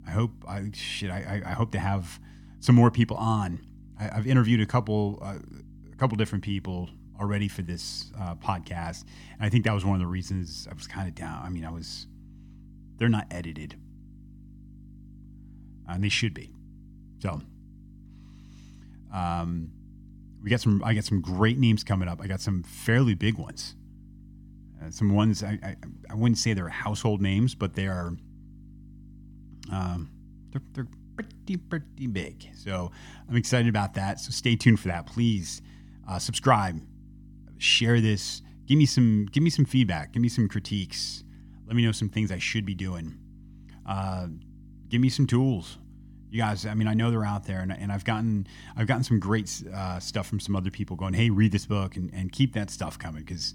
i hope i should I, I hope to have some more people on I, i've interviewed a couple uh, a couple different people already for this uh, podcast and i think that was one of the reasons i was kind of down i mean i was they're not edited and they should be so um we got some i got some great names coming up i got some fairly big ones some ones I, I I wouldn't say they're household names but they are um they're, they're pretty pretty big so i'm excited about that so stay tuned for that please uh subscribe share this give me some give me some feedback give me some critiques let me know some things i should be doing uh give me some tools you guys i mean i know they're out there and, and i've gotten i've gotten some great uh stuff from some other people going hey read this book and and keep that stuff coming because